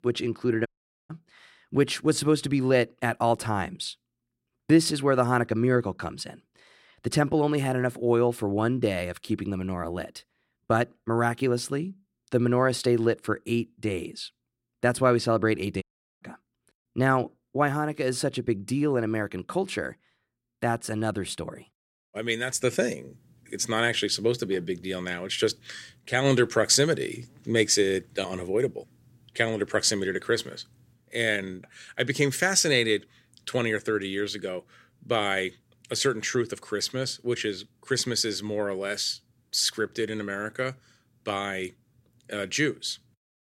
which included menorah, which was supposed to be lit at all times. This is where the Hanukkah miracle comes in. The temple only had enough oil for one day of keeping the menorah lit. But miraculously, the menorah stayed lit for eight days. That's why we celebrate eight days Hanukkah. Now, why Hanukkah is such a big deal in American culture, that's another story. I mean, that's the thing. It's not actually supposed to be a big deal now, it's just calendar proximity makes it unavoidable. Calendar proximity to Christmas. And I became fascinated. 20 or 30 years ago, by a certain truth of Christmas, which is Christmas is more or less scripted in America by uh, Jews.